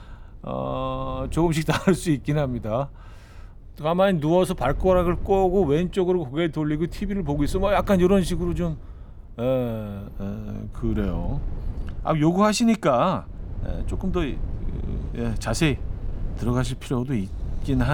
어, 조금씩 다할수 있긴 합니다. 가만히 누워서 발가락을 꼬고 왼쪽으로 고개를 돌리고 t v 를 보고 있어 뭐 약간 이런 식으로 좀 에, 에 그래요. 아, 요구하시니까 에, 조금 더 에, 에, 자세히 들어가실 필요도 있긴